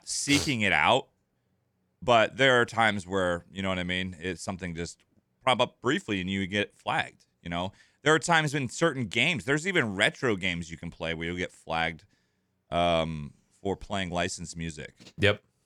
seeking it out, but there are times where you know what I mean. It's something just pop up briefly, and you get flagged. You know, there are times when certain games, there's even retro games you can play where you will get flagged um, for playing licensed music. Yep.